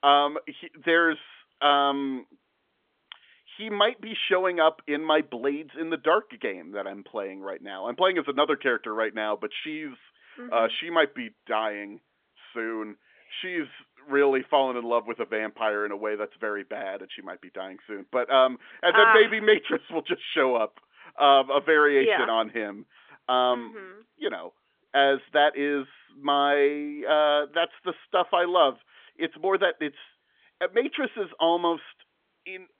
um he, there's um he might be showing up in my Blades in the Dark game that I'm playing right now. I'm playing as another character right now, but she's mm-hmm. uh, she might be dying soon. She's really fallen in love with a vampire in a way that's very bad, and she might be dying soon. But um, and then uh. maybe Matrix will just show up, um, a variation yeah. on him. Um, mm-hmm. you know, as that is my uh, that's the stuff I love. It's more that it's uh, Matrix is almost. In,